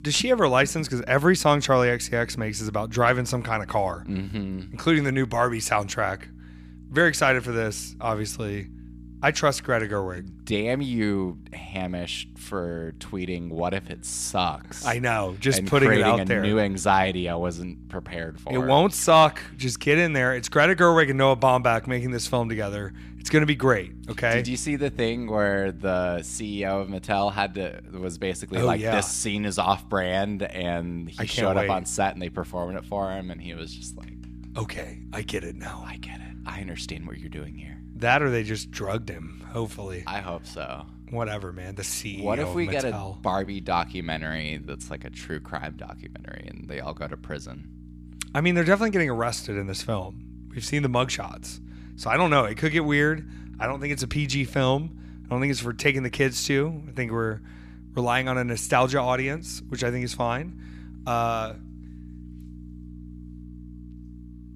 Does she ever license? Because every song Charlie XCX makes is about driving some kind of car, mm-hmm. including the new Barbie soundtrack. Very excited for this. Obviously, I trust Greta Gerwig. Damn you, Hamish, for tweeting. What if it sucks? I know. Just putting creating it out a there. New anxiety. I wasn't prepared for. It won't suck. Just get in there. It's Greta Gerwig and Noah Baumbach making this film together. It's gonna be great. Okay. Did you see the thing where the CEO of Mattel had to was basically oh, like yeah. this scene is off brand and he showed up wait. on set and they performed it for him and he was just like Okay, I get it now. I get it. I understand what you're doing here. That or they just drugged him, hopefully. I hope so. Whatever, man. The CEO. What if we of Mattel? get a Barbie documentary that's like a true crime documentary and they all go to prison? I mean, they're definitely getting arrested in this film. We've seen the mugshots so i don't know it could get weird i don't think it's a pg film i don't think it's for taking the kids to i think we're relying on a nostalgia audience which i think is fine uh,